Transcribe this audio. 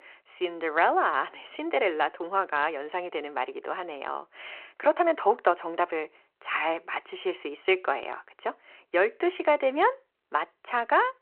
신데렐라, 네, 신데렐라 동화가 연상이 되는 말이기도 하네요. 그렇다면 더욱더 정답을 잘 맞추실 수 있을 거예요. 그죠 12시가 되면 마차가